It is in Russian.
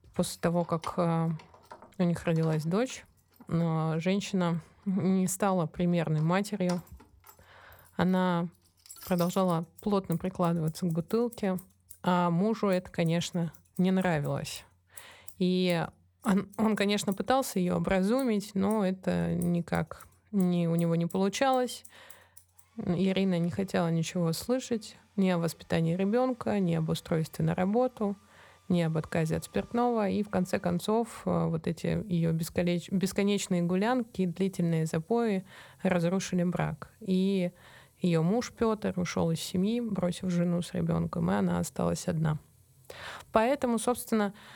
после того, как у них родилась дочь, женщина не стала примерной матерью. Она продолжала плотно прикладываться к бутылке, а мужу это, конечно, не нравилось. И он, он конечно, пытался ее образумить, но это никак ни, у него не получалось. Ирина не хотела ничего слышать ни о воспитании ребенка, ни об устройстве на работу, ни об отказе от спиртного. И в конце концов вот эти ее бесколеч- бесконечные гулянки, длительные запои разрушили брак. И... Ее муж Петр ушел из семьи, бросив жену с ребенком, и она осталась одна. Поэтому, собственно,